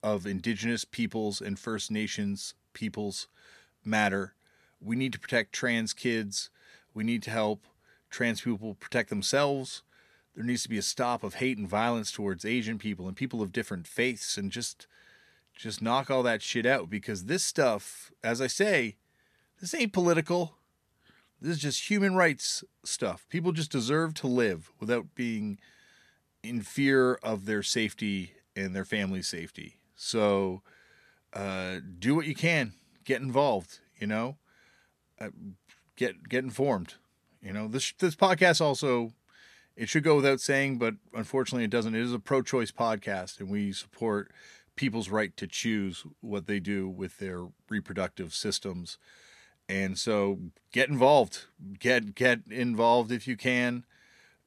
of Indigenous peoples and First Nations peoples matter. We need to protect trans kids. We need to help trans people protect themselves. There needs to be a stop of hate and violence towards Asian people and people of different faiths, and just just knock all that shit out. Because this stuff, as I say, this ain't political. This is just human rights stuff. People just deserve to live without being in fear of their safety and their family's safety. So, uh, do what you can. Get involved. You know. Uh, get get informed you know this this podcast also it should go without saying but unfortunately it doesn't it is a pro-choice podcast and we support people's right to choose what they do with their reproductive systems and so get involved get get involved if you can